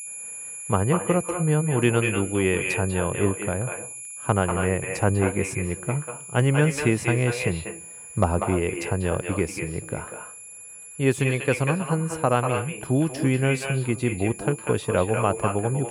만일 그렇다면 우리는 누구의 자녀일까요? 하나님의 자녀이겠습니까? 아니면 세상의 신, 마귀의 자녀이겠습니까? 예수님께서는 한 사람이 두 주인을 섬기지 못할 것이라고 마태복음